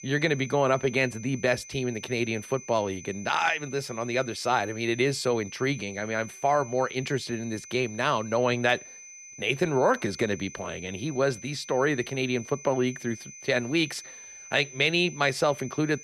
you're going to be going up against the best team in the Canadian Football League. And I even listen on the other side. I mean, it is so intriguing. I mean, I'm far more interested in this game now, knowing that. Nathan Rourke is going to be playing, and he was the story of the Canadian Football League through 10 weeks. I think many, myself included,